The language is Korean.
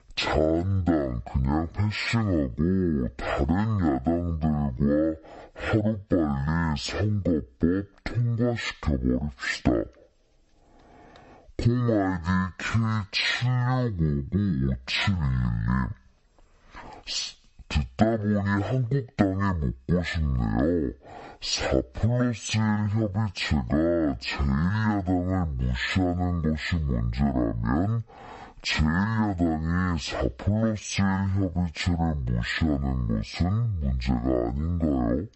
자한당 그냥 패싱하고 다른 야당들과 하루빨리 선거법 통과시켜버립시다. 콩 아이디 k76595721님. 듣다보니 한국당에 묻고 싶네요. 4플러스1 협의체가 제1야당을 무시하는 것이 문제라면 제1야당이 4플러스1 협의체를 무시하는 것은 문제가 아닌가요?